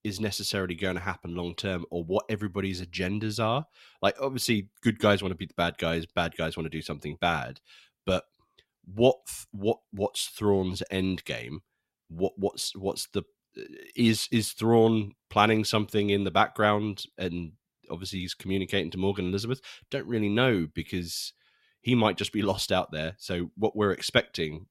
is necessarily going to happen long term or what everybody's agendas are. Like obviously good guys want to be the bad guys, bad guys want to do something bad, but what what what's Thrawn's end game? What what's what's the is is Thrawn planning something in the background and obviously he's communicating to Morgan and Elizabeth? Don't really know because he might just be lost out there. So what we're expecting